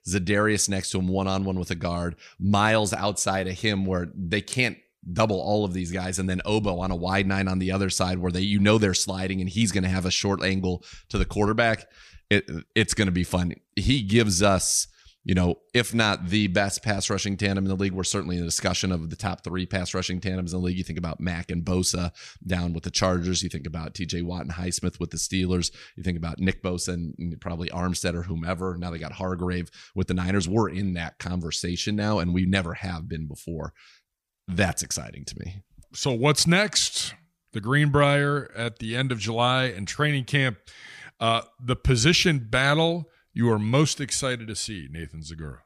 Zadarius next to him, one-on-one with a guard, Miles outside of him where they can't. Double all of these guys, and then Oboe on a wide nine on the other side, where they you know they're sliding and he's going to have a short angle to the quarterback. It, it's going to be fun. He gives us, you know, if not the best pass rushing tandem in the league, we're certainly in the discussion of the top three pass rushing tandems in the league. You think about Mac and Bosa down with the Chargers, you think about TJ Watt and Highsmith with the Steelers, you think about Nick Bosa and probably Armstead or whomever. Now they got Hargrave with the Niners. We're in that conversation now, and we never have been before. That's exciting to me. So, what's next? The Greenbrier at the end of July and training camp. Uh, the position battle you are most excited to see, Nathan Zagura.